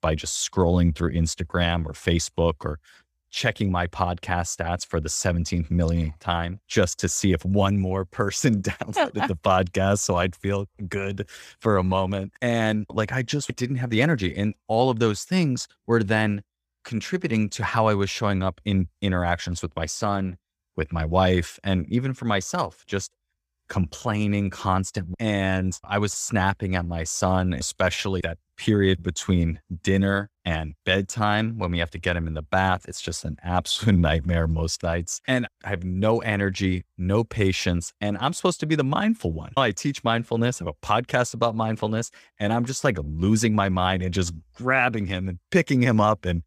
by just scrolling through Instagram or Facebook or checking my podcast stats for the 17th millionth time just to see if one more person downloaded the podcast so I'd feel good for a moment. And like I just didn't have the energy. And all of those things were then contributing to how I was showing up in interactions with my son, with my wife, and even for myself, just. Complaining constantly. And I was snapping at my son, especially that period between dinner and bedtime when we have to get him in the bath. It's just an absolute nightmare most nights. And I have no energy, no patience. And I'm supposed to be the mindful one. I teach mindfulness. I have a podcast about mindfulness. And I'm just like losing my mind and just grabbing him and picking him up and